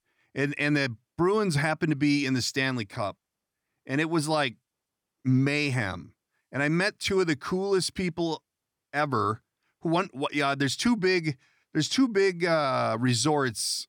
and and the bruins happened to be in the stanley cup and it was like mayhem and i met two of the coolest people ever who want yeah there's two big there's two big uh, resorts